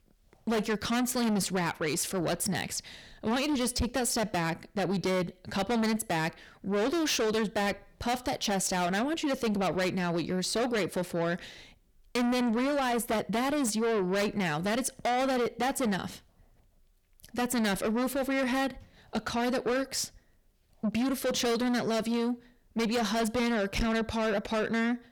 like you're constantly in this rat race for what's next i want you to just take that step back that we did a couple minutes back roll those shoulders back puff that chest out and i want you to think about right now what you're so grateful for and then realize that that is your right now that is all that it that's enough that's enough a roof over your head a car that works beautiful children that love you maybe a husband or a counterpart a partner